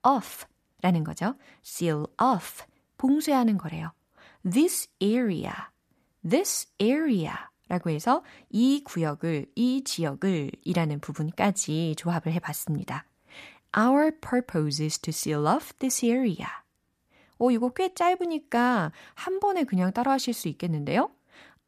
off라는 거죠. seal off 봉쇄하는 거래요. this area this area라고 해서 이 구역을 이 지역을 이라는 부분까지 조합을 해 봤습니다. our purpose is to seal off this area 오, 이거 꽤 짧으니까 한 번에 그냥 따라하실 수 있겠는데요?